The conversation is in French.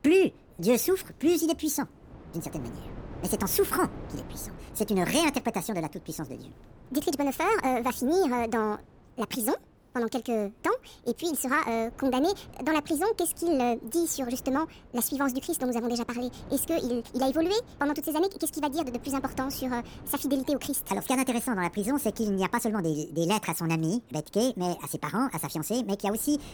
Plus Dieu souffre, plus il est puissant d'une certaine manière. Mais c'est en souffrant qu'il est puissant. C'est une réinterprétation de la toute puissance de Dieu. Dietrich Bonhoeffer euh, va finir dans la prison pendant quelques temps et puis il sera euh, condamné. Dans la prison, qu'est-ce qu'il dit sur justement... La suivance du Christ dont nous avons déjà parlé. Est-ce que il, il a évolué pendant toutes ces années Qu'est-ce qu'il va dire de, de plus important sur euh, sa fidélité au Christ Alors, ce qui y a dans la prison, c'est qu'il n'y a pas seulement des, des lettres à son ami betke mais à ses parents, à sa fiancée, mais qu'il y a aussi